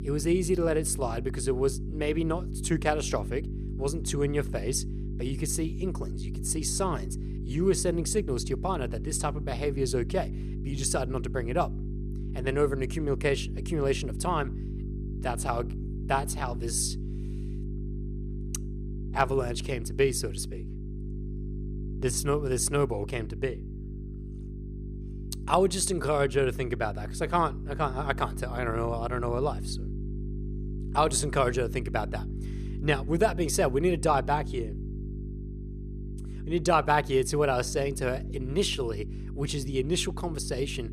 it was easy to let it slide because it was maybe not too catastrophic, wasn't too in your face, but you could see inklings, you could see signs. You were sending signals to your partner that this type of behavior is okay, but you decided not to bring it up. And then over an accumulation accumulation of time, that's how that's how this avalanche came to be, so to speak. This snow this snowball came to be. I would just encourage her to think about that cuz I can't I can't I can't tell I don't know I don't know her life so I would just encourage her to think about that. Now, with that being said, we need to dive back here. We need to dive back here to what I was saying to her initially, which is the initial conversation